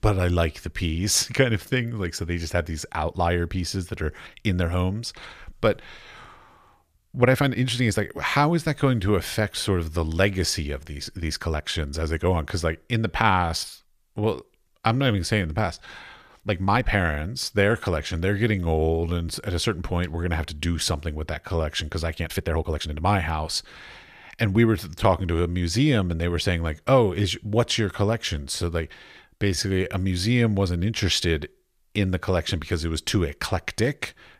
but I like the piece kind of thing, like so they just have these outlier pieces that are in their homes. But what I find interesting is like, how is that going to affect sort of the legacy of these these collections as they go on? Because like in the past, well, I'm not even saying in the past like my parents their collection they're getting old and at a certain point we're going to have to do something with that collection because I can't fit their whole collection into my house and we were talking to a museum and they were saying like oh is what's your collection so like basically a museum wasn't interested in the collection because it was too eclectic